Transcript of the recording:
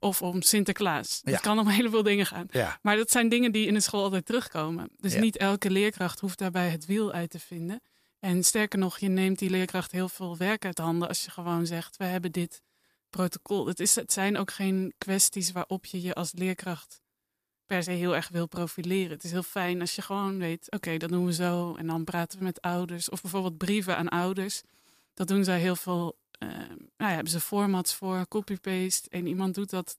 Of om Sinterklaas. Het ja. kan om hele veel dingen gaan. Ja. Maar dat zijn dingen die in de school altijd terugkomen. Dus ja. niet elke leerkracht hoeft daarbij het wiel uit te vinden. En sterker nog, je neemt die leerkracht heel veel werk uit de handen als je gewoon zegt: We hebben dit protocol. Het, is, het zijn ook geen kwesties waarop je je als leerkracht. Per se heel erg wil profileren. Het is heel fijn als je gewoon weet: oké, okay, dat doen we zo en dan praten we met ouders. Of bijvoorbeeld brieven aan ouders. Dat doen zij heel veel. Uh, nou ja, hebben ze formats voor, copy-paste. En iemand doet dat.